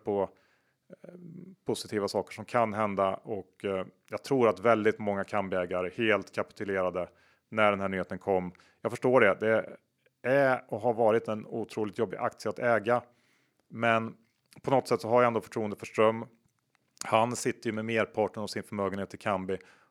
på positiva saker som kan hända och jag tror att väldigt många Kambi-ägare helt kapitulerade när den här nyheten kom. Jag förstår det. Det är och har varit en otroligt jobbig aktie att äga, men på något sätt så har jag ändå förtroende för ström. Han sitter ju med merparten av sin förmögenhet i Kambi